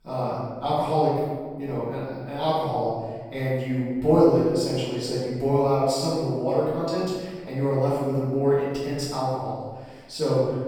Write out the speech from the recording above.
alcoholic, you know, an, an alcohol, and you boil it essentially so that you boil out some of the water content and you are left with a more intense alcohol. So,